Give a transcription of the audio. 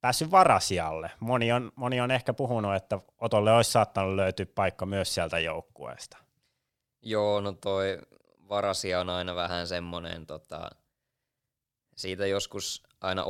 päässyt varasialle. Moni on, moni on, ehkä puhunut, että Otolle olisi saattanut löytyä paikka myös sieltä joukkueesta. Joo, no toi varasia on aina vähän semmoinen, tota, siitä joskus aina